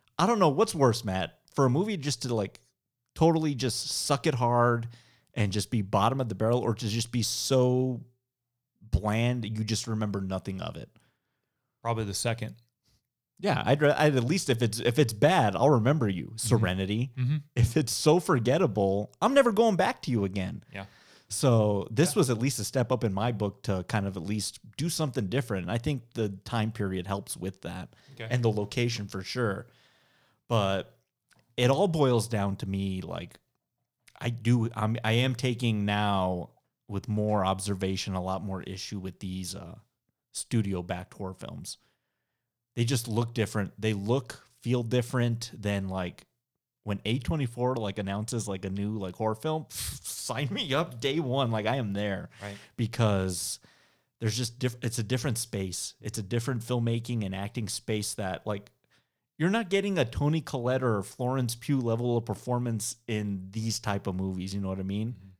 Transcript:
I don't know. What's worse, Matt? For a movie just to like totally just suck it hard and just be bottom of the barrel or to just be so bland, that you just remember nothing of it? Probably the second. Yeah, I I'd, I'd at least if it's if it's bad, I'll remember you Serenity. Mm-hmm. If it's so forgettable, I'm never going back to you again yeah So this yeah. was at least a step up in my book to kind of at least do something different. And I think the time period helps with that okay. and the location for sure. but it all boils down to me like I do I'm, I am taking now with more observation a lot more issue with these uh, studio backed horror films. They just look different. They look feel different than like when a twenty four like announces like a new like horror film. Sign me up. Day one, like I am there, Right. because there's just different. It's a different space. It's a different filmmaking and acting space that like you're not getting a Tony Collette or Florence Pugh level of performance in these type of movies. You know what I mean?